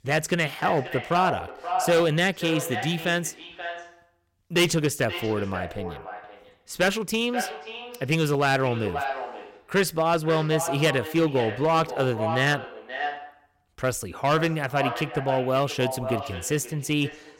That's going to help the product. So, in that case, the defense, they took a step forward, in my opinion. Special teams, I think it was a lateral move. Chris Boswell missed. He had a field goal blocked. Other than that, Presley Harvin, I thought he kicked the ball well, showed some good consistency